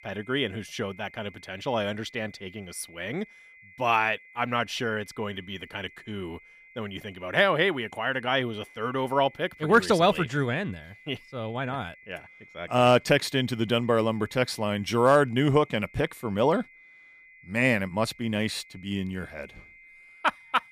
pedigree and who showed that kind of potential, I understand taking a swing, but I'm not sure it's going to be the kind of coup that when you think about, Hey, oh hey, we acquired a guy who was a third overall pick. It works recently. so well for Drew Ann there. Yeah. So why not? Yeah, exactly. Uh, text into the Dunbar Lumber text line Gerard Newhook and a pick for Miller. Man, it must be nice to be in your head.